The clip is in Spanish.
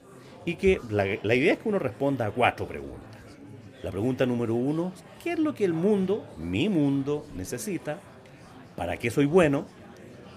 y que la, la idea es que uno responda a cuatro preguntas la pregunta número uno qué es lo que el mundo mi mundo necesita para qué soy bueno